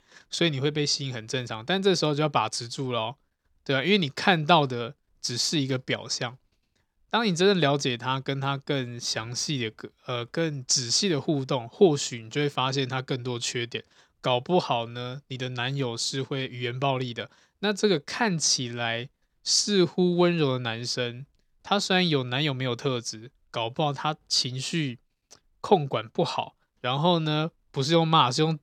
，所以你会被吸引很正常，但这时候就要把持住了。对啊，因为你看到的只是一个表象，当你真正了解他，跟他更详细的、呃更仔细的互动，或许你就会发现他更多缺点。搞不好呢，你的男友是会语言暴力的。那这个看起来似乎温柔的男生，他虽然有男友没有特质，搞不好他情绪控管不好，然后呢，不是用骂，是用